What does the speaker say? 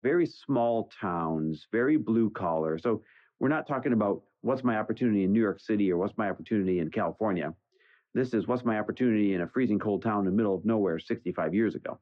very small towns, very blue-collar. So we're not talking about what's my opportunity in New York City or what's my opportunity in California. This is what's my opportunity in a freezing cold town in the middle of nowhere 65 years ago.